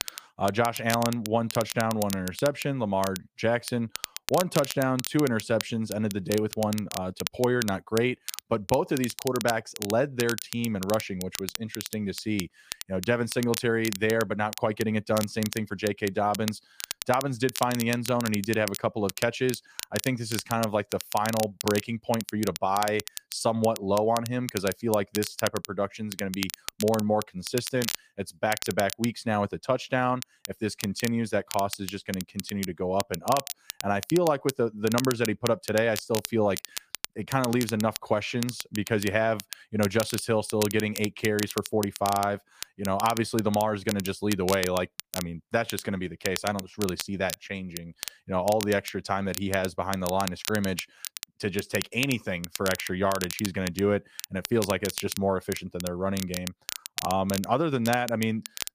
Uh, Josh Allen, one touchdown, one interception. Lamar Jackson, one touchdown, two interceptions. Ended the day with one uh, to Poyer. Not great. But both of these quarterbacks led their team in rushing, which was interesting to see. You know, Devin Singletary there, but not quite getting it done. Same thing for J.K. Dobbins. Dobbins did find the end zone and he did have a couple of catches. I think this is kind of like the final breaking point for you to buy somewhat low on him. Cause I feel like this type of production is going to be more and more consistent. It's back-to-back weeks now with a touchdown. If this continues, that cost is just going to continue to go up and up. And I feel like with the the numbers that he put up today, I still feel like it kind of leaves enough questions because you have you know justice hill still getting eight carries for 45 you know obviously the lamar is going to just lead the way like i mean that's just going to be the case i don't just really see that changing you know all the extra time that he has behind the line of scrimmage to just take anything for extra yardage he's going to do it and it feels like it's just more efficient than their running game um and other than that i mean